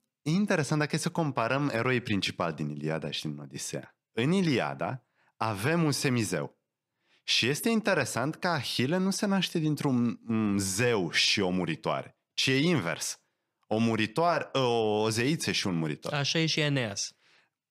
e interesant dacă e să comparăm eroii principali din Iliada și din Odiseea. În Iliada avem un semizeu. Și este interesant că Ahile nu se naște dintr-un zeu și o muritoare, ci e invers. O, muritoar, o zeiță și un muritor. Așa e și Eneas.